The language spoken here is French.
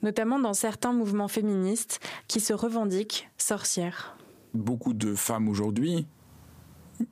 notamment dans certains mouvements féministes qui se revendiquent sorcières. Beaucoup de femmes aujourd'hui